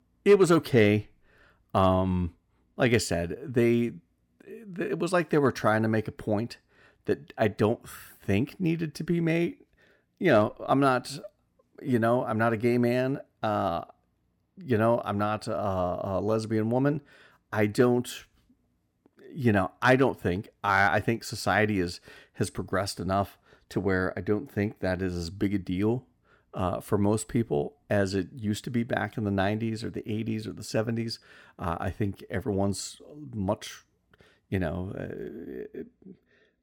uh, it was okay. Um, like I said, they. It was like they were trying to make a point that I don't think needed to be made. You know, I'm not. You know, I'm not a gay man. Uh, You know, I'm not a, a lesbian woman. I don't. You know, I don't think. I, I think society is has progressed enough to where I don't think that is as big a deal uh, for most people as it used to be back in the '90s or the '80s or the '70s. Uh, I think everyone's much. You know,